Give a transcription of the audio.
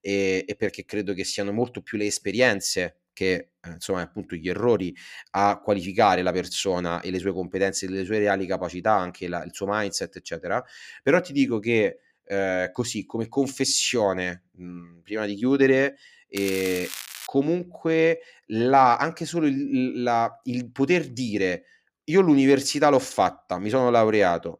e, e perché credo che siano molto più le esperienze. Che, insomma appunto gli errori a qualificare la persona e le sue competenze le sue reali capacità anche la, il suo mindset eccetera però ti dico che eh, così come confessione mh, prima di chiudere e eh, comunque la anche solo il, la, il poter dire io l'università l'ho fatta mi sono laureato